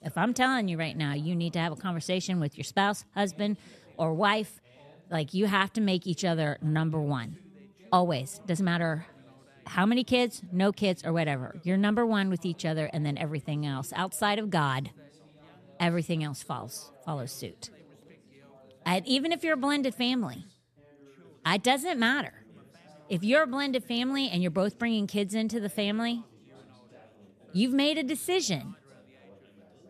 If I'm telling you right now, you need to have a conversation with your spouse, husband or wife, like you have to make each other number one. Always, doesn't matter how many kids, no kids or whatever. You're number one with each other and then everything else. Outside of God, everything else falls. follows suit. And even if you're a blended family, it doesn't matter if you're a blended family and you're both bringing kids into the family you've made a decision